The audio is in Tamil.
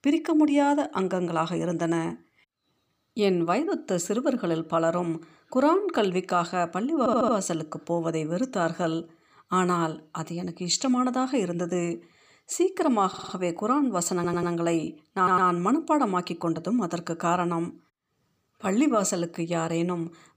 பிரிக்க முடியாத அங்கங்களாக இருந்தன என் வயது சிறுவர்களில் பலரும் குரான் கல்விக்காக பள்ளிவாசலுக்கு போவதை வெறுத்தார்கள் ஆனால் அது எனக்கு இஷ்டமானதாக இருந்தது சீக்கிரமாகவே குரான் வசனங்களை நான் மனப்பாடமாக்கி கொண்டதும் அதற்கு காரணம் பள்ளிவாசலுக்கு யாரேனும்